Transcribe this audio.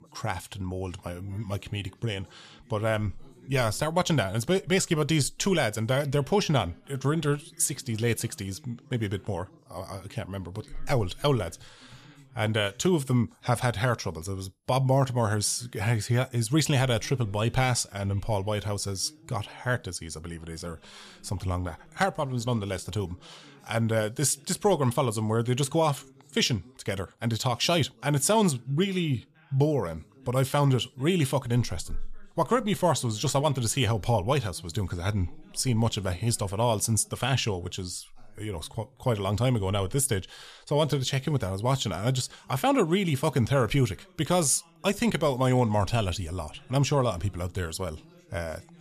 craft and mold my, my comedic brain. But, um, yeah, start watching that. It's basically about these two lads and they're, they're pushing on. They're in their 60s, late 60s, maybe a bit more. I can't remember, but old, old lads. And, uh, two of them have had heart troubles. It was Bob Mortimer has recently had a triple bypass and then Paul Whitehouse has got heart disease, I believe it is, or something along that. Heart problems nonetheless, the two of them. And, uh, this, this program follows them where they just go off fishing together and they talk shite. And it sounds really boring, but I found it really fucking interesting. What gripped me first was just I wanted to see how Paul Whitehouse was doing because I hadn't seen much of his stuff at all since The Fast Show, which is you know, quite a long time ago now at this stage. So I wanted to check in with that. I was watching it and I just, I found it really fucking therapeutic because I think about my own mortality a lot. And I'm sure a lot of people out there as well, uh,